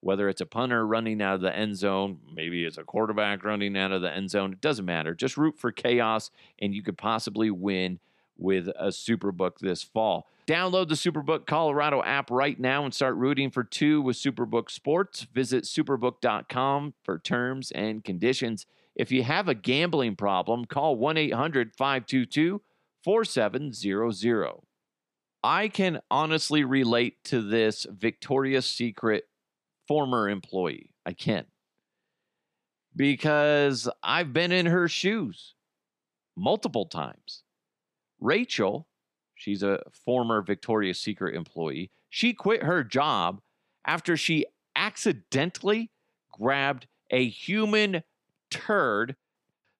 Whether it's a punter running out of the end zone, maybe it's a quarterback running out of the end zone, it doesn't matter. Just root for chaos, and you could possibly win. With a Superbook this fall. Download the Superbook Colorado app right now and start rooting for two with Superbook Sports. Visit superbook.com for terms and conditions. If you have a gambling problem, call 1 800 522 4700. I can honestly relate to this Victoria's Secret former employee. I can because I've been in her shoes multiple times. Rachel, she's a former Victoria's Secret employee. She quit her job after she accidentally grabbed a human turd.